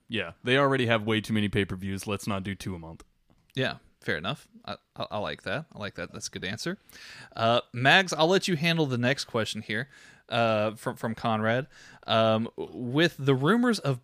Yeah. They already have way too many pay per views. Let's not do two a month yeah fair enough I, I, I like that i like that that's a good answer uh mags i'll let you handle the next question here uh from from conrad um with the rumors of